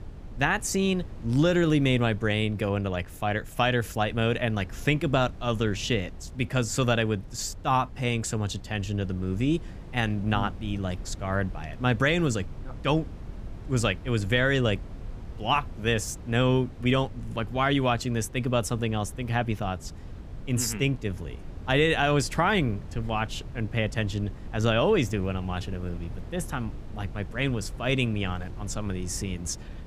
That scene literally made my brain go into like fight or, fight or flight mode and like think about other shits because so that I would stop paying so much attention to the movie and not be like scarred by it. My brain was like, don't, was like, it was very like, Block this. No, we don't like. Why are you watching this? Think about something else. Think happy thoughts. Instinctively, mm-hmm. I did. I was trying to watch and pay attention as I always do when I'm watching a movie. But this time, like my brain was fighting me on it on some of these scenes,